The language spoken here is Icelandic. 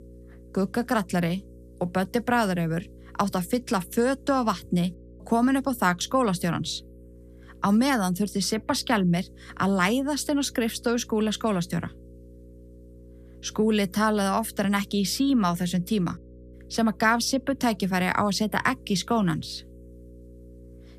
Gugga grallari og bötti bræðaröfur átt að fylla fötu á vatni og komin upp á þak skólastjórans. Á meðan þurfti Sipa Skelmir að læðast inn á skrifstóðu skóla skólastjóra. Skúli talaði oftar en ekki í síma á þessum tíma, sem að gaf Sipu tækifæri á að setja ekki í skónans.